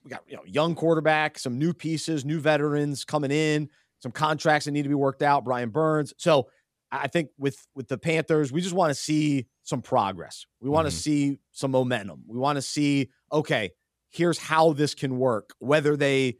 we got you know young quarterback, some new pieces, new veterans coming in. Some contracts that need to be worked out. Brian Burns. So, I think with with the Panthers, we just want to see some progress. We want mm-hmm. to see some momentum. We want to see okay. Here's how this can work. Whether they